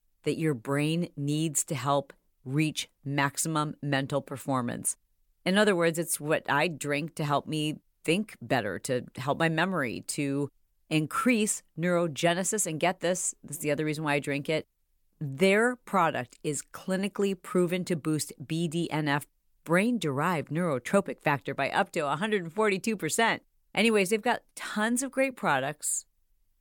that your brain needs to help reach maximum mental performance. In other words, it's what I drink to help me think better, to help my memory, to increase neurogenesis. And get this, this is the other reason why I drink it. Their product is clinically proven to boost BDNF, brain derived neurotropic factor, by up to 142%. Anyways, they've got tons of great products.